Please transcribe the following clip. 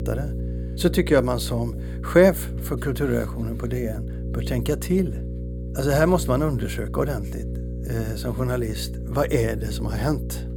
så tycker jag att man som chef för Kulturreaktionen på DN bör tänka till. Alltså här måste man undersöka ordentligt eh, som journalist. Vad är det som har hänt?